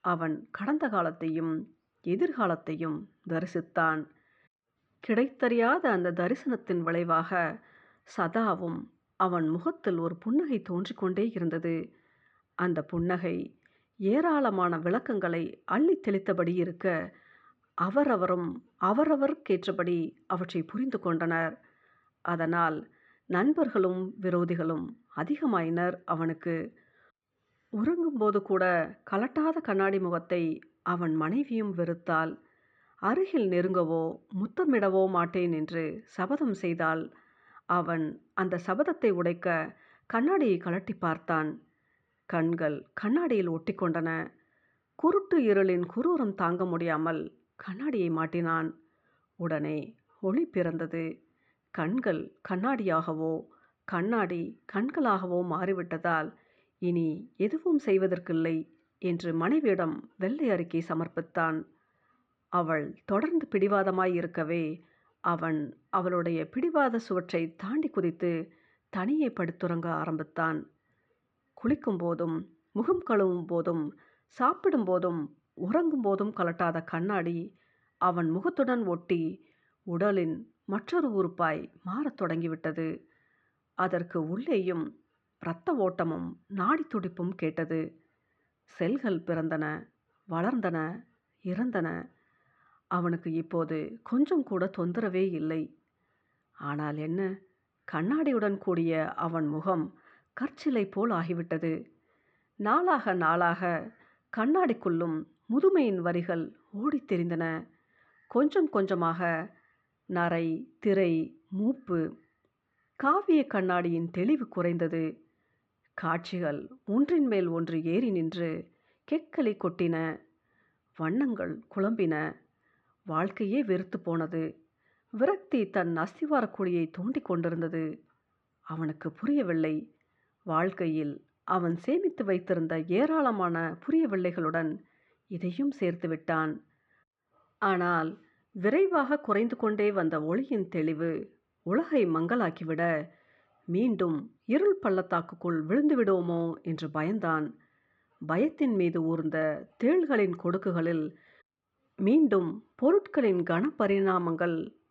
அவன் கடந்த காலத்தையும் எதிர்காலத்தையும் தரிசித்தான் கிடைத்தறியாத அந்த தரிசனத்தின் விளைவாக சதாவும் அவன் முகத்தில் ஒரு புன்னகை தோன்றிக்கொண்டே இருந்தது அந்த புன்னகை ஏராளமான விளக்கங்களை அள்ளி தெளித்தபடி இருக்க அவரவரும் அவரவர் ஏற்றபடி அவற்றை புரிந்து கொண்டனர் அதனால் நண்பர்களும் விரோதிகளும் அதிகமாயினர் அவனுக்கு உருங்கும்போது கூட கலட்டாத கண்ணாடி முகத்தை அவன் மனைவியும் வெறுத்தால் அருகில் நெருங்கவோ முத்தமிடவோ மாட்டேன் என்று சபதம் செய்தால் அவன் அந்த சபதத்தை உடைக்க கண்ணாடியை கலட்டி பார்த்தான் கண்கள் கண்ணாடியில் ஒட்டிக்கொண்டன குருட்டு இருளின் குரூரம் தாங்க முடியாமல் கண்ணாடியை மாட்டினான் உடனே ஒளி பிறந்தது கண்கள் கண்ணாடியாகவோ கண்ணாடி கண்களாகவோ மாறிவிட்டதால் இனி எதுவும் செய்வதற்கில்லை என்று மனைவியிடம் வெள்ளை அறிக்கை சமர்ப்பித்தான் அவள் தொடர்ந்து பிடிவாதமாய் இருக்கவே அவன் அவளுடைய பிடிவாத சுவற்றை தாண்டி குதித்து தனியை படுத்துறங்க ஆரம்பித்தான் குளிக்கும் போதும் முகம் கழுவும் போதும் சாப்பிடும் உறங்கும்போதும் கலட்டாத கண்ணாடி அவன் முகத்துடன் ஒட்டி உடலின் மற்றொரு உறுப்பாய் மாறத் தொடங்கிவிட்டது அதற்கு உள்ளேயும் இரத்த ஓட்டமும் துடிப்பும் கேட்டது செல்கள் பிறந்தன வளர்ந்தன இறந்தன அவனுக்கு இப்போது கொஞ்சம் கூட தொந்தரவே இல்லை ஆனால் என்ன கண்ணாடியுடன் கூடிய அவன் முகம் கற்சிலை போல் ஆகிவிட்டது நாளாக நாளாக கண்ணாடிக்குள்ளும் முதுமையின் வரிகள் ஓடி தெரிந்தன கொஞ்சம் கொஞ்சமாக நரை திரை மூப்பு காவிய கண்ணாடியின் தெளிவு குறைந்தது காட்சிகள் ஒன்றின் மேல் ஒன்று ஏறி நின்று கெக்கலை கொட்டின வண்ணங்கள் குழம்பின வாழ்க்கையே வெறுத்து போனது விரக்தி தன் அசிவாரக் குழியை தோண்டிக் கொண்டிருந்தது அவனுக்கு புரியவில்லை வாழ்க்கையில் அவன் சேமித்து வைத்திருந்த ஏராளமான புரியவில்லைகளுடன் சேர்த்து விட்டான் ஆனால் விரைவாக குறைந்து கொண்டே வந்த ஒளியின் தெளிவு உலகை மங்களாக்கிவிட மீண்டும் இருள் பள்ளத்தாக்குக்குள் விழுந்துவிடுவோமோ என்று பயந்தான் பயத்தின் மீது ஊர்ந்த தேள்களின் கொடுக்குகளில் மீண்டும் பொருட்களின் கன பரிணாமங்கள்